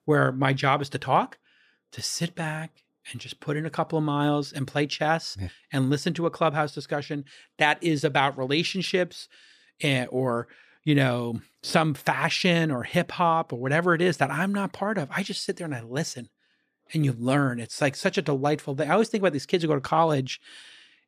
where my job is to talk to sit back and just put in a couple of miles and play chess yeah. and listen to a clubhouse discussion that is about relationships and, or, you know, some fashion or hip hop or whatever it is that I'm not part of. I just sit there and I listen and you learn. It's like such a delightful thing. I always think about these kids who go to college